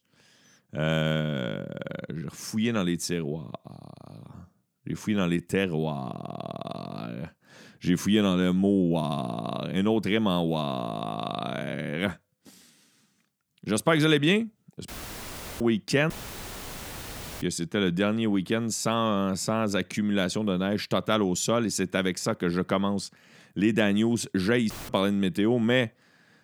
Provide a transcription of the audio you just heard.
j'ai fouillé dans les tiroirs. J'ai fouillé dans les tiroirs. J'ai fouillé dans le mot un autre rime en « J'espère que vous allez bien. J'espère week-end. que c'était le dernier week-end sans, sans accumulation de neige totale au sol. Et c'est avec ça que je commence les Daniels. J'aille parler de météo, mais